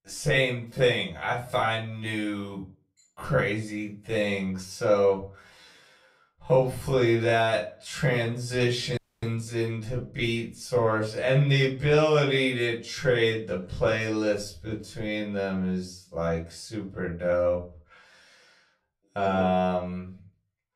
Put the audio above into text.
same thing. I find new crazy things. So hopefully that transitions into beat source and the ability to trade the playlist between them is like super dope. Cool. Um,